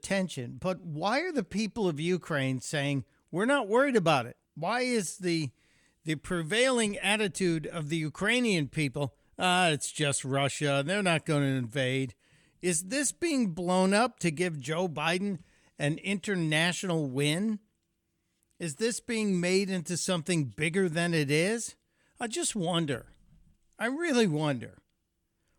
But why are the people of Ukraine saying, we're not worried about it? Why is the. The prevailing attitude of the Ukrainian people, ah, it's just Russia; they're not going to invade. Is this being blown up to give Joe Biden an international win? Is this being made into something bigger than it is? I just wonder. I really wonder.